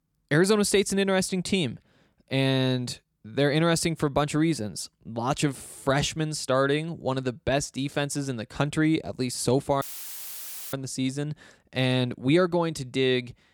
Arizona State's an interesting team, and they're interesting for a bunch of reasons. Lots of freshmen starting, one of the best defenses in the country, at least so far in the season. And we are going to dig